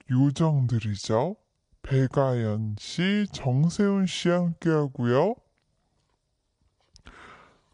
요정들이죠. 배가연 씨, 정세훈 씨 함께 하고요.